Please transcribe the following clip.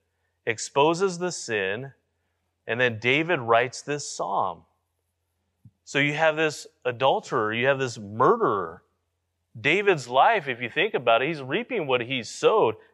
exposes the sin. And then David writes this psalm. So you have this adulterer, you have this murderer. David's life if you think about it he's reaping what he sowed.